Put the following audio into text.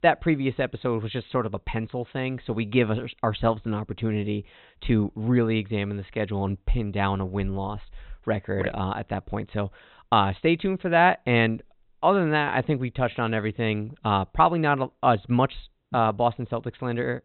that previous episode was just sort of a pencil thing. So we give our- ourselves an opportunity to really examine the schedule and pin down a win loss record right. uh, at that point. So uh, stay tuned for that. And other than that, I think we touched on everything. Uh, probably not a- as much uh, Boston Celtics slander